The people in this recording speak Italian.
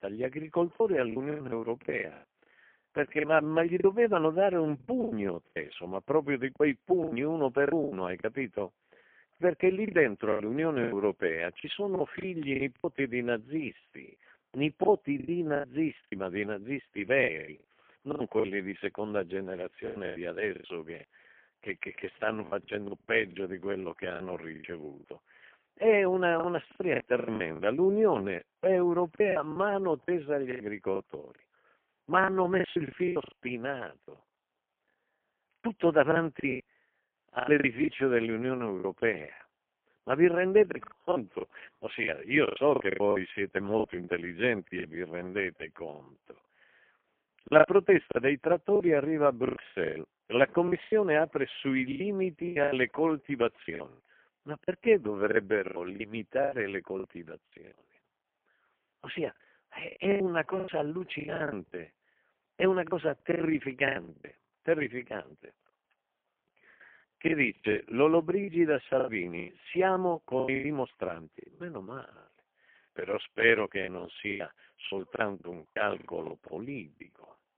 Gli agricoltori all'Unione Europea. Perché ma, ma gli dovevano dare un pugno teso, ma proprio di quei pugni uno per uno, hai capito? perché lì dentro all'Unione Europea ci sono figli, nipoti di nazisti, nipoti di nazisti, ma di nazisti veri, non quelli di seconda generazione di adesso che, che, che, che stanno facendo peggio di quello che hanno ricevuto. È una, una storia tremenda. L'Unione Europea mano tesa agli agricoltori, ma hanno messo il filo spinato. Tutto davanti all'edificio dell'Unione Europea. Ma vi rendete conto? Ossia, io so che voi siete molto intelligenti e vi rendete conto. La protesta dei trattori arriva a Bruxelles. La Commissione apre sui limiti alle coltivazioni. Ma perché dovrebbero limitare le coltivazioni? Ossia, è una cosa allucinante, è una cosa terrificante, terrificante. Che dice Lollobrigida Salvini siamo con i dimostranti meno male però spero che non sia soltanto un calcolo politico